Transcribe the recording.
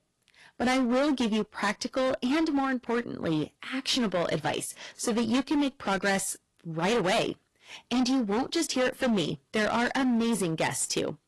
But I will give you practical and more importantly, actionable advice so that you can make progress right away. And you won't just hear it from me, there are amazing guests too.